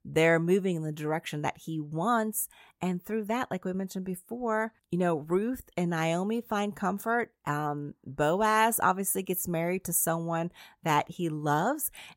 They're moving in the direction that he wants, and through that, like we mentioned before, you know, Ruth and Naomi find comfort. Um, Boaz obviously gets married to someone that he loves,